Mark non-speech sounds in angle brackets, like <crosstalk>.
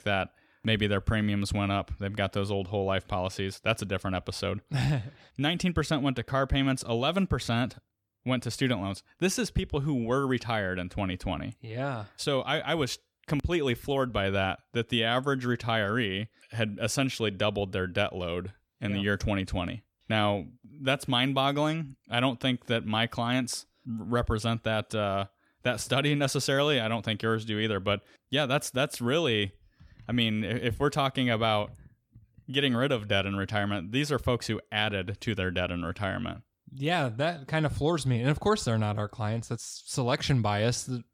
that. Maybe their premiums went up. They've got those old whole life policies. That's a different episode. <laughs> 19% went to car payments. 11% went to student loans. This is people who were retired in 2020. Yeah. So I, I was. Completely floored by that—that that the average retiree had essentially doubled their debt load in yeah. the year 2020. Now that's mind-boggling. I don't think that my clients represent that uh, that study necessarily. I don't think yours do either. But yeah, that's that's really—I mean, if we're talking about getting rid of debt in retirement, these are folks who added to their debt in retirement. Yeah, that kind of floors me. And of course, they're not our clients. That's selection bias.